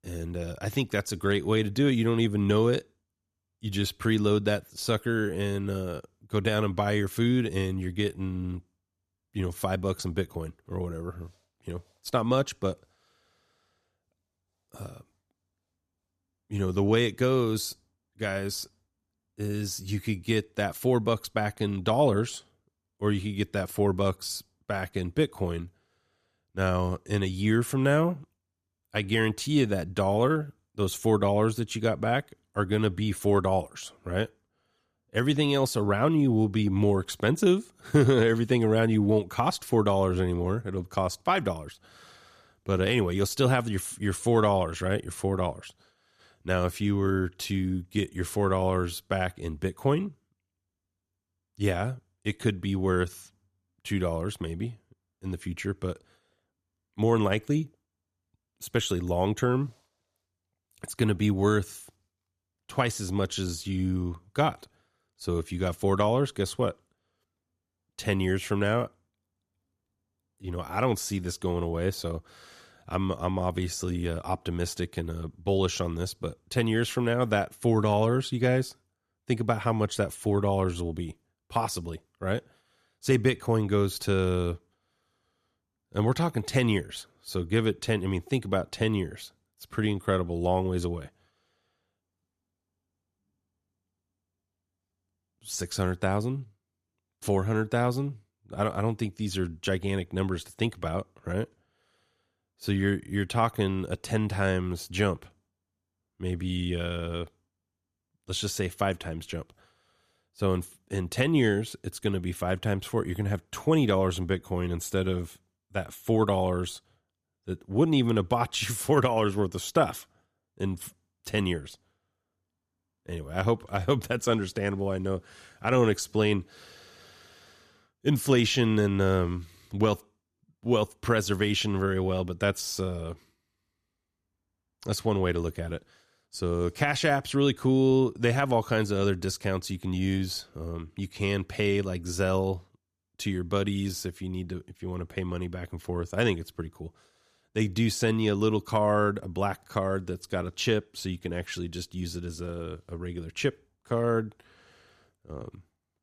And uh, I think that's a great way to do it. You don't even know it. You just preload that sucker and uh, go down and buy your food, and you're getting, you know, five bucks in Bitcoin or whatever. You know, it's not much, but, uh, you know, the way it goes, guys, is you could get that four bucks back in dollars, or you could get that four bucks back in Bitcoin. Now, in a year from now, I guarantee you that dollar, those four dollars that you got back, are going to be $4, right? Everything else around you will be more expensive. Everything around you won't cost $4 anymore. It'll cost $5. But anyway, you'll still have your, your $4, right? Your $4. Now, if you were to get your $4 back in Bitcoin, yeah, it could be worth $2, maybe in the future. But more than likely, especially long term, it's going to be worth twice as much as you got. So if you got $4, guess what? 10 years from now, you know, I don't see this going away, so I'm I'm obviously uh, optimistic and uh, bullish on this, but 10 years from now that $4, you guys, think about how much that $4 will be possibly, right? Say Bitcoin goes to and we're talking 10 years. So give it 10, I mean think about 10 years. It's pretty incredible long ways away. six hundred thousand four hundred thousand I don't I don't think these are gigantic numbers to think about right so you're you're talking a ten times jump maybe uh let's just say five times jump so in in ten years it's gonna be five times four you're gonna have twenty dollars in Bitcoin instead of that four dollars that wouldn't even have bought you four dollars worth of stuff in ten years. Anyway, I hope I hope that's understandable. I know I don't explain inflation and um wealth wealth preservation very well, but that's uh that's one way to look at it. So, Cash App's really cool. They have all kinds of other discounts you can use. Um you can pay like Zelle to your buddies if you need to if you want to pay money back and forth. I think it's pretty cool they do send you a little card a black card that's got a chip so you can actually just use it as a, a regular chip card um,